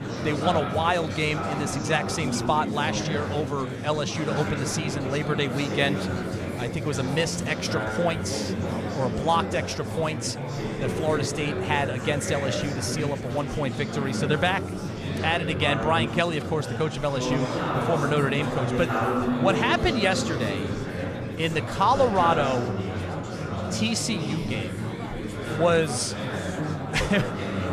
They won a wild game in this exact same spot last year over LSU to open the season Labor Day weekend. I think it was a missed extra point or a blocked extra point that Florida State had against LSU to seal up a one point victory. So they're back at it again. Brian Kelly, of course, the coach of LSU, the former Notre Dame coach. But what happened yesterday in the Colorado TCU game was.